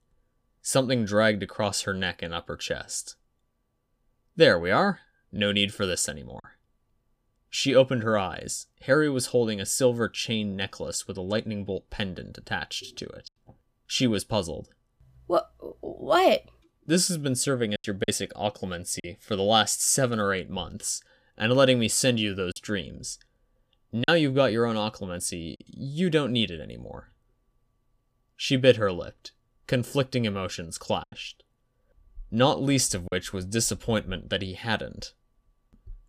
something dragged across her neck and upper chest there we are. No need for this anymore. She opened her eyes. Harry was holding a silver chain necklace with a lightning bolt pendant attached to it. She was puzzled. What what? This has been serving as your basic occlumency for the last seven or eight months and letting me send you those dreams. Now you've got your own occlumency. You don't need it anymore. She bit her lip. Conflicting emotions clashed. Not least of which was disappointment that he hadn't.